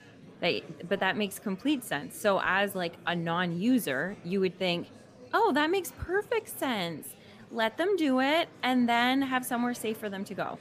they, but that makes complete sense so as like a non-user you would think oh that makes perfect sense let them do it and then have somewhere safe for them to go